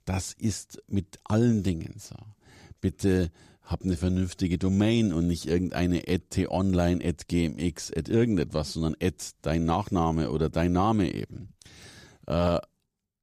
Das ist mit allen Dingen so. Bitte hab eine vernünftige Domain und nicht irgendeine et online at gmx, at irgendetwas, sondern at dein Nachname oder dein Name eben. Äh,